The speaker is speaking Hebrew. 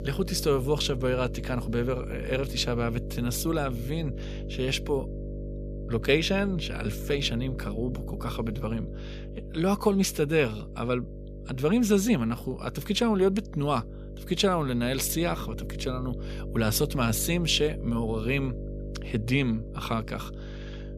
לכו תסתובבו עכשיו בעיר העתיקה, אנחנו בעבר ערב תשעה הבאה, ותנסו להבין שיש פה לוקיישן שאלפי שנים קרו בו כל כך הרבה דברים. לא הכל מסתדר, אבל... הדברים זזים, אנחנו, התפקיד שלנו להיות בתנועה, התפקיד שלנו לנהל שיח, והתפקיד שלנו הוא לעשות מעשים שמעוררים הדים אחר כך.